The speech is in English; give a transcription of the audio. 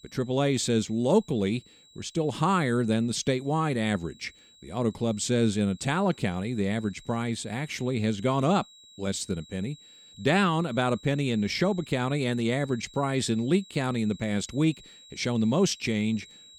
But AAA says locally we're still higher than the statewide average. The Auto Club says in Atala County, the average price actually has gone up less than a penny, down about a penny in Neshoba County, and the average price in Leake County in the past week has shown the most change,